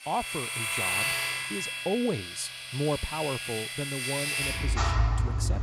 offer a job is always more powerful than the one in a position to